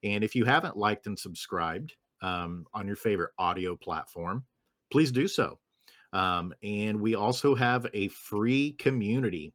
and if you haven't liked and subscribed um, on your favorite audio platform please do so um, and we also have a free community